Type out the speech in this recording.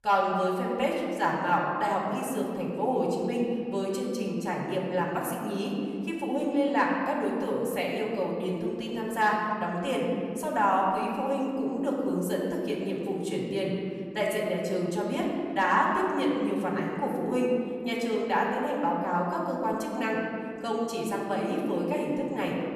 còn với fanpage giả mạo Đại học Y Dược Thành phố Hồ Chí Minh với chương trình trải nghiệm làm bác sĩ nhí, khi phụ huynh liên lạc, các đối tượng sẽ yêu cầu điền thông tin tham gia, đóng tiền. Sau đó, quý phụ huynh cũng được hướng dẫn thực hiện nhiệm vụ chuyển tiền. Đại diện nhà trường cho biết đã tiếp nhận nhiều phản ánh của phụ huynh. Nhà trường đã tiến hành báo cáo các cơ quan chức năng. Không chỉ răng bẫy với các hình thức này,